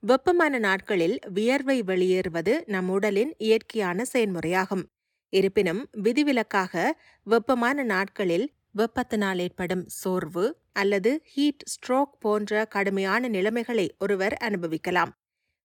வெப்பமான நாட்களில் வியர்வை வெளியேறுவது நம் உடலின் இயற்கையான செயன்முறையாகும் இருப்பினும் விதிவிலக்காக வெப்பமான நாட்களில் வெப்பத்தினால் ஏற்படும் சோர்வு அல்லது ஹீட் ஸ்ட்ரோக் போன்ற கடுமையான நிலைமைகளை ஒருவர் அனுபவிக்கலாம்